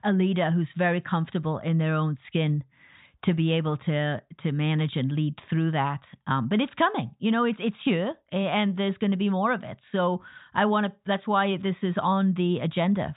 a leader who's very comfortable in their own skin to be able to to manage and lead through that. Um, but it's coming, you know, it's it's here and there's gonna be more of it. So I wanna that's why this is on the agenda